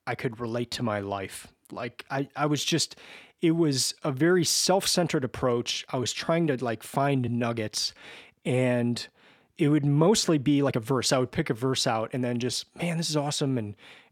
i could relate to my life like i i was just it was a very self-centered approach i was trying to like find nuggets and it would mostly be like a verse. I would pick a verse out and then just, man, this is awesome, and